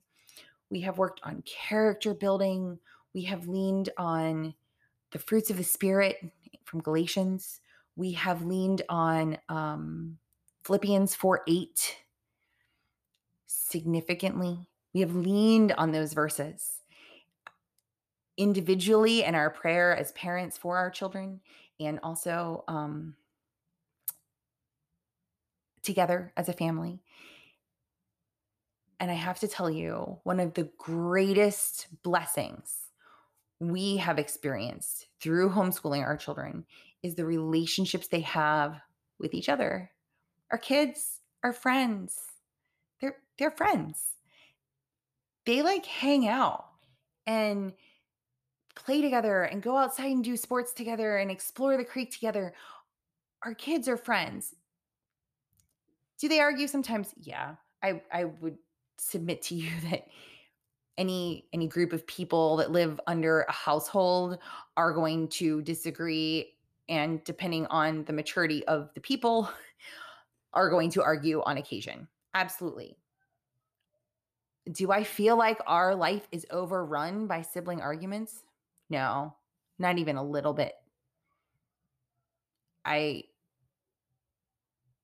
We have worked on character building. We have leaned on the fruits of the Spirit from Galatians. We have leaned on um, Philippians 4 8 significantly. We have leaned on those verses individually in our prayer as parents for our children and also um, together as a family. And I have to tell you, one of the greatest blessings we have experienced through homeschooling our children is the relationships they have with each other. Our kids are friends. They're they friends. They like hang out and play together and go outside and do sports together and explore the creek together. Our kids are friends. Do they argue sometimes? Yeah. I I would submit to you that any any group of people that live under a household are going to disagree and depending on the maturity of the people are going to argue on occasion absolutely do i feel like our life is overrun by sibling arguments no not even a little bit i